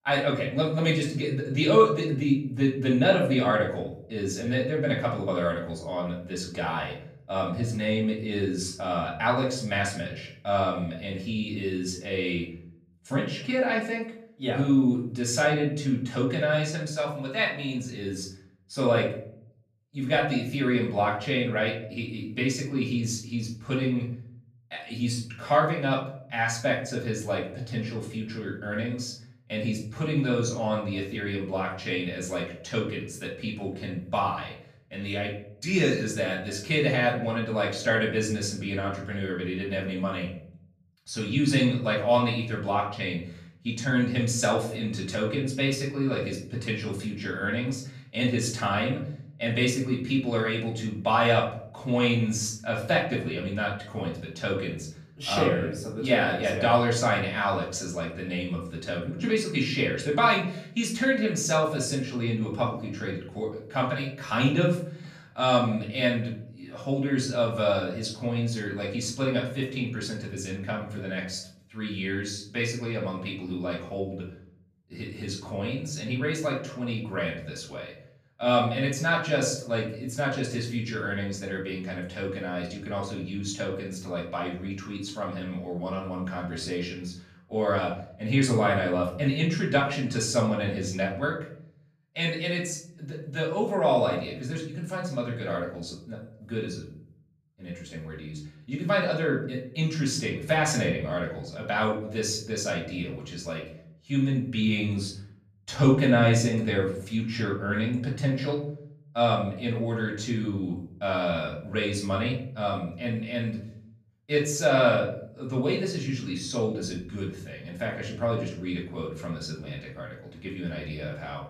I, okay, let, let me just get the, the the the the nut of the article is, and th- there have been a couple of other articles on this guy. Um, his name is uh, Alex Masmej, um, and he is a French kid, I think. Yeah. Who decided to tokenize himself, and what that means is, so like, you've got the Ethereum blockchain, right? He, he Basically, he's he's putting he's carving up aspects of his like potential future earnings and he's putting those on the ethereum blockchain as like tokens that people can buy and the idea is that this kid had wanted to like start a business and be an entrepreneur but he didn't have any money so using like on the ether blockchain he turned himself into tokens basically like his potential future earnings and his time and basically people are able to buy up Coins effectively, I mean, not coins, but tokens shares um, of the yeah, yeah, yeah, dollar sign Alex is like the name of the token, which are basically shares. they're buying he's turned himself essentially into a publicly traded co- company, kind of um, and holders of uh, his coins are like he's splitting up fifteen percent of his income for the next three years, basically among people who like hold his coins and he raised like twenty grand this way. Um, and it's not just like it's not just his future earnings that are being kind of tokenized. You can also use tokens to like buy retweets from him, or one-on-one conversations, or uh. And here's a line I love: an introduction to someone in his network. And and it's the the overall idea because there's you can find some other good articles. Good as an interesting word to use, you can find other interesting, fascinating articles about this this idea, which is like human beings. Tokenizing their future earning potential, um, in order to, uh, raise money, um, and and it's uh the way this is usually sold is a good thing. In fact, I should probably just read a quote from this Atlantic article to give you an idea of how,